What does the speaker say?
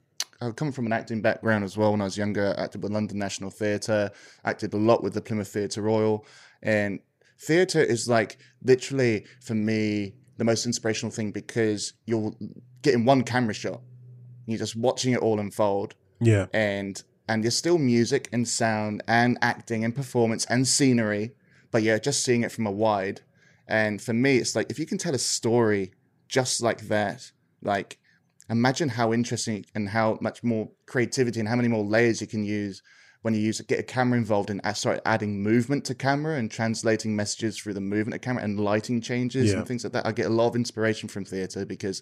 I come from an acting background as well. When I was younger, I acted with London National Theatre, acted a lot with the Plymouth Theatre Royal. And theatre is like literally for me the most inspirational thing because you're getting one camera shot. And you're just watching it all unfold. Yeah. And and there's still music and sound and acting and performance and scenery. But yeah, just seeing it from a wide. And for me it's like if you can tell a story just like that, like Imagine how interesting and how much more creativity and how many more layers you can use when you use it, get a camera involved and start adding movement to camera and translating messages through the movement of camera and lighting changes yeah. and things like that. I get a lot of inspiration from theater because